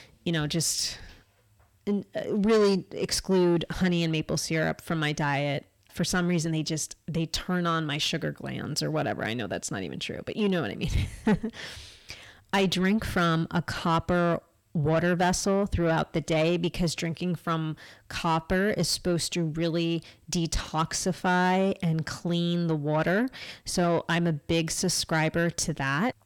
you know, just. And really exclude honey and maple syrup from my diet for some reason they just they turn on my sugar glands or whatever i know that's not even true but you know what i mean i drink from a copper water vessel throughout the day because drinking from copper is supposed to really detoxify and clean the water so i'm a big subscriber to that